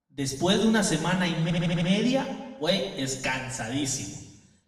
después de una semana y media, güey, es cansadísimo.